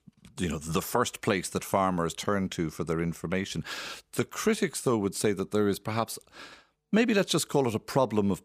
you know the first place that farmers turn to for their information. The critics, though, would say that there is perhaps. Maybe let's just call it a problem of